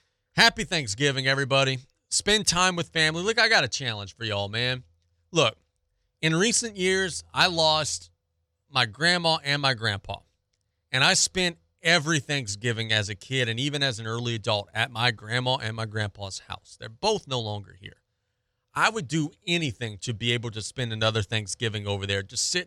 happy thanksgiving everybody spend time with family look i got a challenge for y'all man look in recent years, I lost my grandma and my grandpa. And I spent every Thanksgiving as a kid and even as an early adult at my grandma and my grandpa's house. They're both no longer here. I would do anything to be able to spend another Thanksgiving over there, just